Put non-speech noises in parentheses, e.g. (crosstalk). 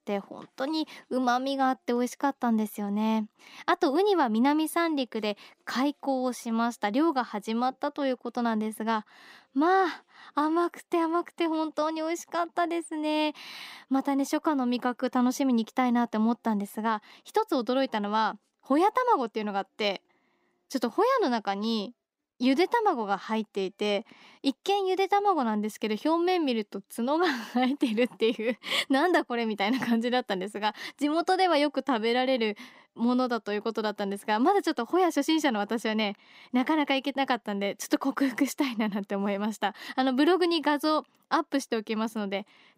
て本当にうまみがあって美味しかったんですよね。あとウニは南三陸で開港をしました漁が始まったということなんですがまあ甘くて甘くて本当に美味しかったですね。またね初夏の味覚楽しみに行きたいなって思ったんですが一つ驚いたのはホヤ卵っていうのがあってちょっとホヤの中に。ゆで卵が入っていて一見ゆで卵なんですけど表面見ると角が生えているっていう何 (laughs) だこれみたいな感じだったんですが地元ではよく食べられるものだということだったんですがまだちょっとホヤ初心者の私はねなかなかいけなかったんでちょっと克服したいななんて思いましたあのブログに画像アップしておきますので